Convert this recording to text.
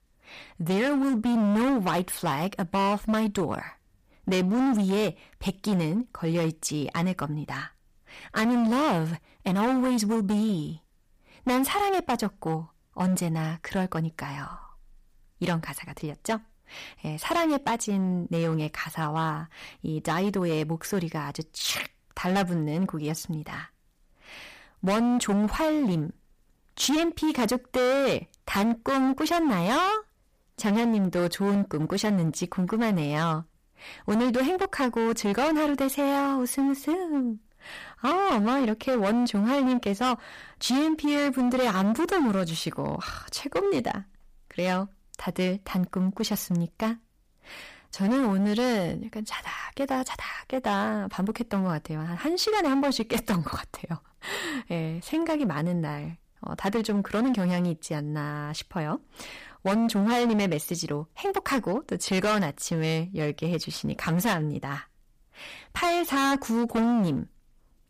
There will be no white flag above my door. 내문 위에 백기는 걸려 있지 않을 겁니다. I'm in love and always will be. 난 사랑에 빠졌고 언제나 그럴 거니까요. 이런 가사가 들렸죠. 예, 사랑에 빠진 내용의 가사와 이 나이도의 목소리가 아주 촤 달라붙는 곡이었습니다. 원종활님, GMP 가족들 단꿈 꾸셨나요? 정현님도 좋은 꿈 꾸셨는지 궁금하네요. 오늘도 행복하고 즐거운 하루 되세요. 웃음 웃음. 어머 이렇게 원종활님께서 GMPL 분들의 안부도 물어주시고 하, 최고입니다 그래요? 다들 단꿈 꾸셨습니까? 저는 오늘은 약간 자다 깨다 자다 깨다 반복했던 것 같아요. 한 시간에 한 번씩 깼던 것 같아요. 예, 생각이 많은 날. 어, 다들 좀 그러는 경향이 있지 않나 싶어요. 원종활님의 메시지로 행복하고 또 즐거운 아침을 열게 해주시니 감사합니다. 8490님.